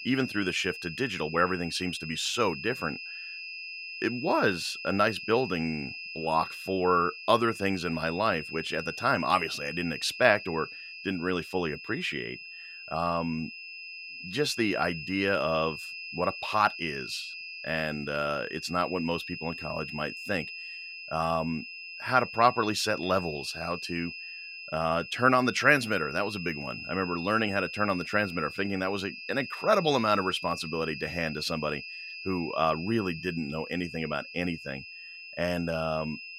even through the shift to digital, where everything seems to be so different. It was a nice building block for other things in my life, which at the time, obviously, I didn't expect or didn't really fully appreciate. Um, just the idea of what a pot is. And uh, it's not what most people in college might think. Um, how to properly set levels, how to uh, turn on the transmitter. That was a big one. I remember learning how to turn on the transmitter, thinking that was a, an incredible amount of responsibility to hand to somebody who uh, really didn't know anything about anything. And um,